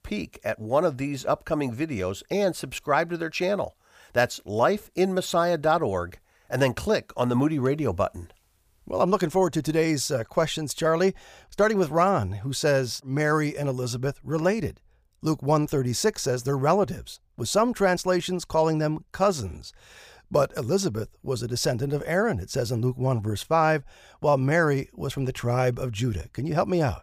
peek at one of these upcoming videos and subscribe to their channel. That's lifeinmessiah.org and then click on the Moody Radio button well i'm looking forward to today's uh, questions charlie starting with ron who says mary and elizabeth related luke 136 says they're relatives with some translations calling them cousins but elizabeth was a descendant of aaron it says in luke 1 verse 5 while mary was from the tribe of judah can you help me